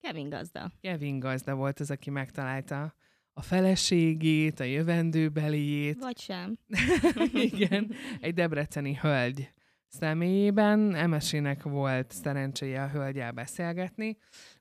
Kevin gazda. Kevin gazda volt az, aki megtalálta a feleségét, a jövendőbeliét. Vagy sem. Igen, egy debreceni hölgy személyében. Emesének volt szerencséje a hölgyel beszélgetni,